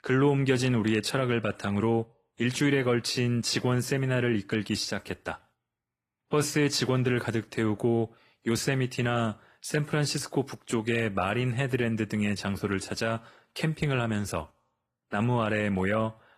글로 옮겨진 우리의 철학을 바탕으로 일주일에 걸친 직원 세미나를 이끌기 시작했다. 버스에 직원들을 가득 태우고 요세미티나 샌프란시스코 북쪽의 마린 헤드랜드 등의 장소를 찾아 캠핑을 하면서 나무 아래에 모여